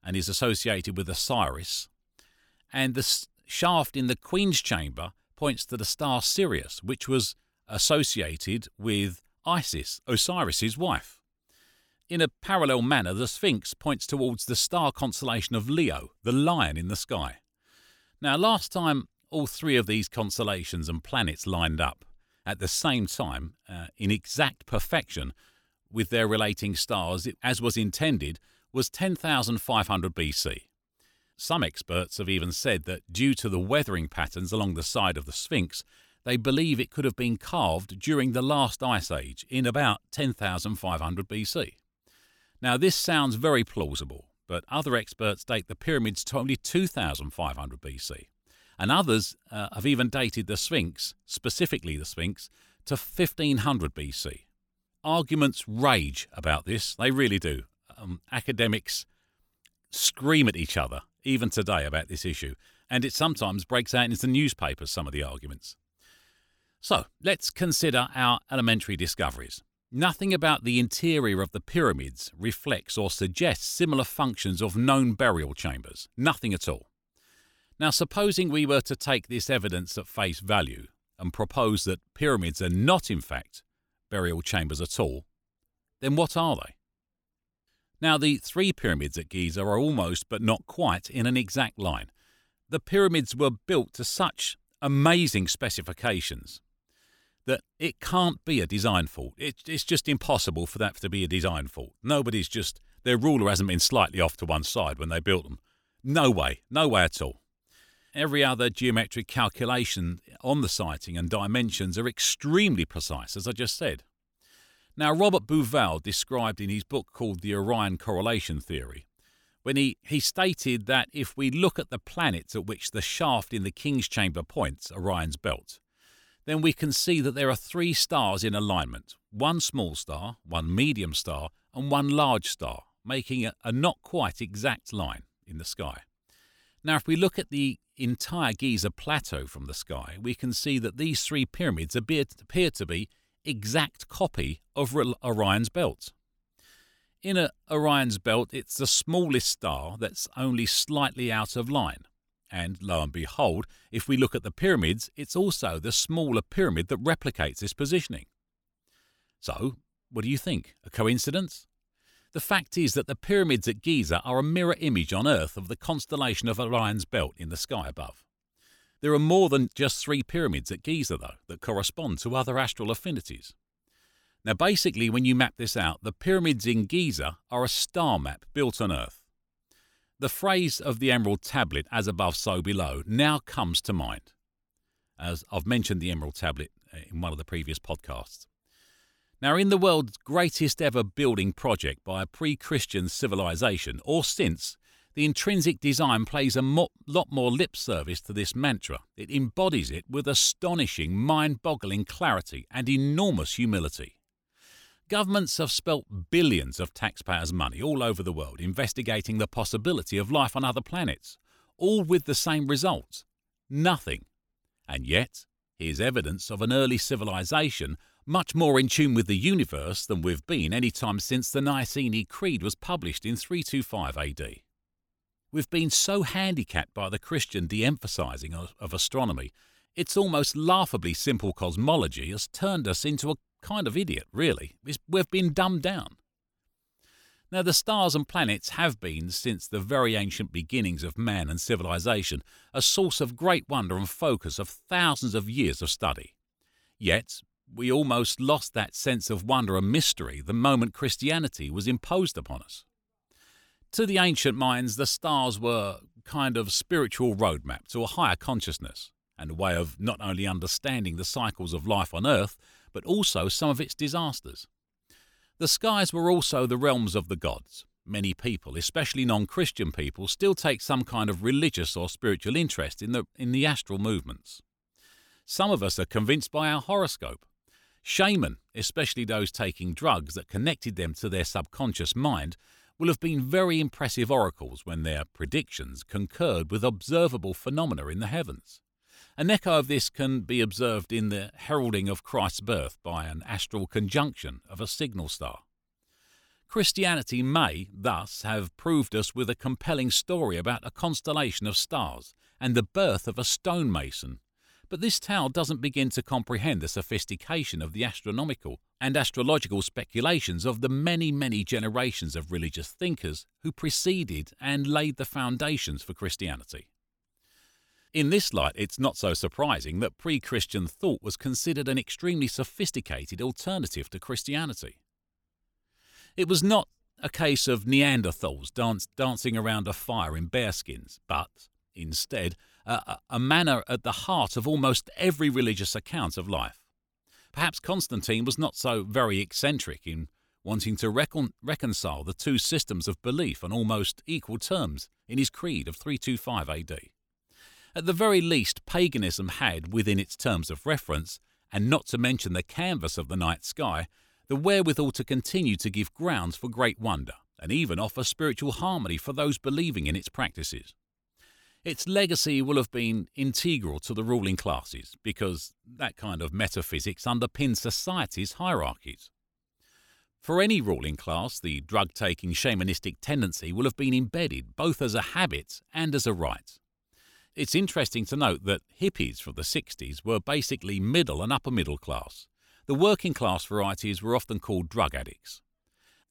and is associated with Osiris and the s- shaft in the queen's chamber points to the star Sirius which was associated with Isis Osiris's wife in a parallel manner the sphinx points towards the star constellation of Leo the lion in the sky now last time all three of these constellations and planets lined up at the same time uh, in exact perfection with their relating stars as was intended was 10,500 BC. Some experts have even said that due to the weathering patterns along the side of the Sphinx, they believe it could have been carved during the last ice age in about 10,500 BC. Now, this sounds very plausible, but other experts date the pyramids to only 2,500 BC, and others uh, have even dated the Sphinx, specifically the Sphinx, to 1500 BC. Arguments rage about this, they really do. Um, academics scream at each other even today about this issue, and it sometimes breaks out into the newspapers, some of the arguments. So let's consider our elementary discoveries. Nothing about the interior of the pyramids reflects or suggests similar functions of known burial chambers, nothing at all. Now supposing we were to take this evidence at face value and propose that pyramids are not in fact burial chambers at all, then what are they? Now, the three pyramids at Giza are almost, but not quite, in an exact line. The pyramids were built to such amazing specifications that it can't be a design fault. It, it's just impossible for that to be a design fault. Nobody's just, their ruler hasn't been slightly off to one side when they built them. No way, no way at all. Every other geometric calculation on the sighting and dimensions are extremely precise, as I just said. Now Robert Bouval described in his book called the Orion Correlation Theory, when he, he stated that if we look at the planets at which the shaft in the King's Chamber points, Orion's belt, then we can see that there are three stars in alignment, one small star, one medium star, and one large star, making a, a not quite exact line in the sky. Now if we look at the entire Giza plateau from the sky, we can see that these three pyramids appear, appear to be Exact copy of Re- Orion's belt. In a, Orion's belt, it's the smallest star that's only slightly out of line, and lo and behold, if we look at the pyramids, it's also the smaller pyramid that replicates this positioning. So, what do you think? A coincidence? The fact is that the pyramids at Giza are a mirror image on Earth of the constellation of Orion's belt in the sky above. There are more than just three pyramids at Giza, though, that correspond to other astral affinities. Now, basically, when you map this out, the pyramids in Giza are a star map built on Earth. The phrase of the Emerald Tablet, as above, so below, now comes to mind. As I've mentioned the Emerald Tablet in one of the previous podcasts. Now, in the world's greatest ever building project by a pre Christian civilization, or since, the intrinsic design plays a mo- lot more lip service to this mantra. It embodies it with astonishing, mind-boggling clarity and enormous humility. Governments have spelt billions of taxpayers' money all over the world investigating the possibility of life on other planets, all with the same result – nothing. And yet, here's evidence of an early civilization much more in tune with the universe than we've been any time since the Nicene Creed was published in 325 AD we've been so handicapped by the christian de-emphasizing of, of astronomy it's almost laughably simple cosmology has turned us into a kind of idiot really it's, we've been dumbed down now the stars and planets have been since the very ancient beginnings of man and civilization a source of great wonder and focus of thousands of years of study yet we almost lost that sense of wonder and mystery the moment christianity was imposed upon us to the ancient minds, the stars were a kind of spiritual roadmap to a higher consciousness, and a way of not only understanding the cycles of life on Earth, but also some of its disasters. The skies were also the realms of the gods. Many people, especially non-Christian people, still take some kind of religious or spiritual interest in the, in the astral movements. Some of us are convinced by our horoscope. Shaman, especially those taking drugs that connected them to their subconscious mind, will have been very impressive oracles when their predictions concurred with observable phenomena in the heavens an echo of this can be observed in the heralding of christ's birth by an astral conjunction of a signal star christianity may thus have proved us with a compelling story about a constellation of stars and the birth of a stonemason but this tale doesn't begin to comprehend the sophistication of the astronomical and astrological speculations of the many, many generations of religious thinkers who preceded and laid the foundations for Christianity. In this light, it's not so surprising that pre Christian thought was considered an extremely sophisticated alternative to Christianity. It was not a case of Neanderthals dance, dancing around a fire in bearskins, but instead, a, a, a manner at the heart of almost every religious account of life. Perhaps Constantine was not so very eccentric in wanting to recon- reconcile the two systems of belief on almost equal terms in his Creed of 325 AD. At the very least, paganism had, within its terms of reference, and not to mention the canvas of the night sky, the wherewithal to continue to give grounds for great wonder and even offer spiritual harmony for those believing in its practices. Its legacy will have been integral to the ruling classes because that kind of metaphysics underpins society's hierarchies. For any ruling class, the drug taking shamanistic tendency will have been embedded both as a habit and as a right. It's interesting to note that hippies from the 60s were basically middle and upper middle class. The working class varieties were often called drug addicts.